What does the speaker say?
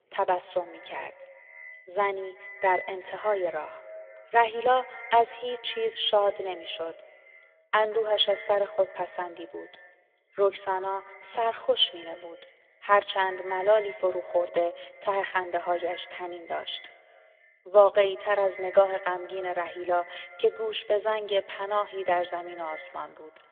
تبسم می کرد. زنی در انتهای راه. رهیلا از هیچ چیز شاد نمی شد اندوهش از سر خود پسندی بود. رکسانا سرخوش می نبود. هرچند ملالی فرو خورده ته خنده هایش تنین داشت. واقعی تر از نگاه غمگین رهیلا که گوش به زنگ پناهی در زمین و آسمان بود.